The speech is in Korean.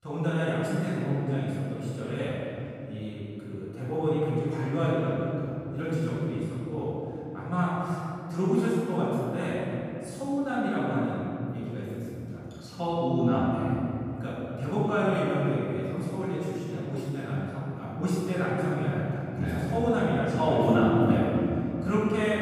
더군다나 양승태 대법원장이 있었던 시절에. 이그 대법원이 굉장히 관료화돼가고 있다 이런 지적들이 있었고 아마 들어보셨을 것 같은데 서우남이라고 하는 얘기가 있었습니다. 서우남. 네, 그러니까 대법관으로 임명되기 위해서는 서울대 출신의 50대 남성, 아 50대 남성이어야 한다. 그래서 네. 서우남이라는. 서우남. 얘기가 네. 네. 그렇게